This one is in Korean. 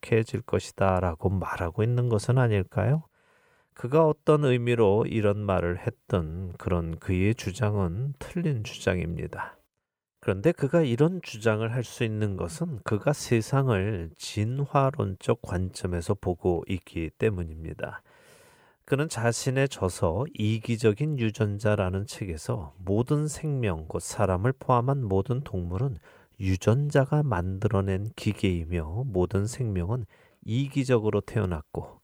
것이다 라고 말하고 있는 것은 아닐까요? 그가 어떤 의미로 이런 말을 했든 그런 그의 주장은 틀린 주장입니다. 그런데 그가 이런 주장을 할수 있는 것은 그가 세상을 진화론적 관점에서 보고 있기 때문입니다. 그는 자신의 저서 이기적인 유전자라는 책에서 모든 생명과 사람을 포함한 모든 동물은 유전자가 만들어낸 기계이며 모든 생명은 이기적으로 태어났고